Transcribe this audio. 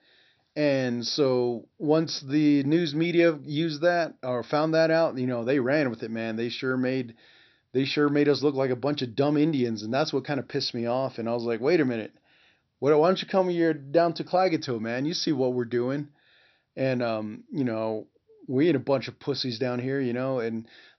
and so once the news media used that or found that out you know they ran with it man they sure made they sure made us look like a bunch of dumb indians and that's what kind of pissed me off and i was like wait a minute why don't you come here down to Clagato, man? You see what we're doing. And, um, you know, we had a bunch of pussies down here, you know? And